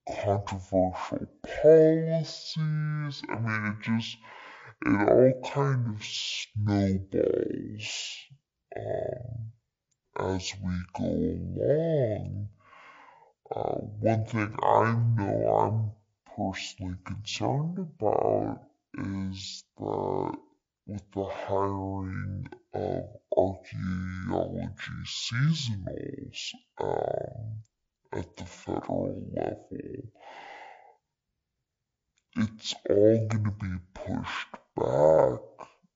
controversial policies. I mean, it just, it all kind of snowballs um, as we go along. Uh, one thing I know I'm personally concerned about is that. With the hiring of archaeology seasonals um, at the federal level, it's all gonna be pushed back